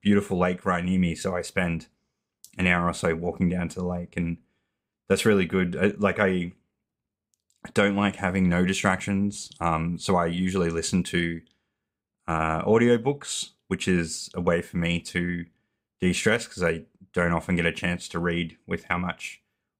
beautiful lake right near me. So I spend an hour or so walking down to the lake and that's really good. Like I don't like having no distractions. Um, so I usually listen to, uh, audiobooks, which is a way for me to de stress because I don't often get a chance to read with how much